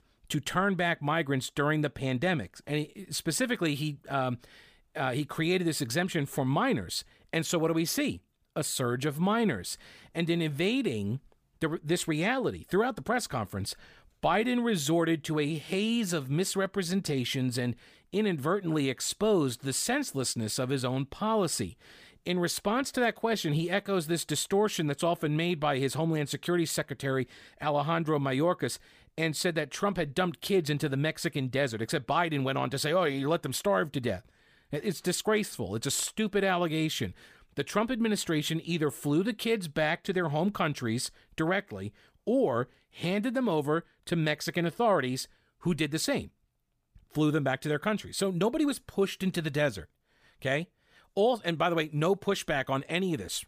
to turn back migrants during the pandemic, and he, specifically he. Um, uh, he created this exemption for minors. And so what do we see? A surge of minors. And in evading the, this reality throughout the press conference, Biden resorted to a haze of misrepresentations and inadvertently exposed the senselessness of his own policy. In response to that question, he echoes this distortion that's often made by his Homeland Security Secretary Alejandro Mayorkas and said that Trump had dumped kids into the Mexican desert, except Biden went on to say, oh, you let them starve to death. It's disgraceful. It's a stupid allegation. The Trump administration either flew the kids back to their home countries directly or handed them over to Mexican authorities who did the same, flew them back to their country. So nobody was pushed into the desert. Okay. All, and by the way, no pushback on any of this